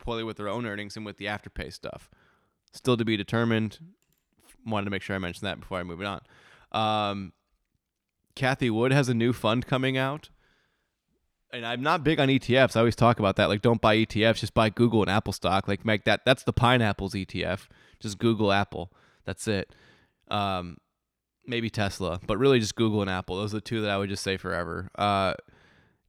with their own earnings and with the afterpay stuff. Still to be determined. Wanted to make sure I mentioned that before I move it on. Kathy um, Wood has a new fund coming out, and I'm not big on ETFs. I always talk about that. Like, don't buy ETFs. Just buy Google and Apple stock. Like, make that that's the pineapples ETF. Just Google Apple. That's it. Um, maybe tesla but really just google and apple those are the two that i would just say forever